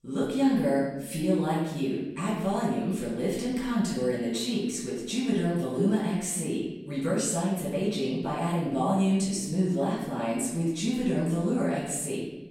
Look younger, feel like you. Add volume for lift and contour in the cheeks with Juvederm Voluma XC. Reverse signs of aging by adding volume to smooth laugh lines with Juvederm Volure XC.